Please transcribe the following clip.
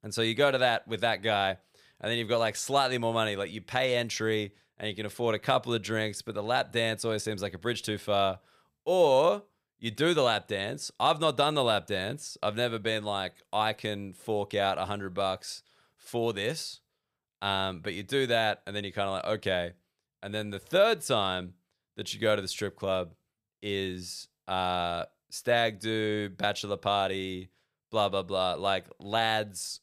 And so you go to that with that guy, and then you've got like slightly more money. Like you pay entry and you can afford a couple of drinks, but the lap dance always seems like a bridge too far. Or. You do the lap dance. I've not done the lap dance. I've never been like, I can fork out a hundred bucks for this. Um, but you do that, and then you're kind of like, okay. And then the third time that you go to the strip club is uh, Stag Do, Bachelor Party, blah, blah, blah. Like lads